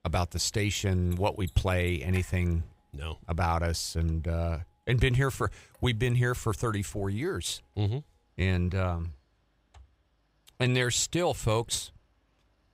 about the station, what we play, anything. No. about us, and uh, and been here for we've been here for thirty four years, mm-hmm. and um, and there's still folks,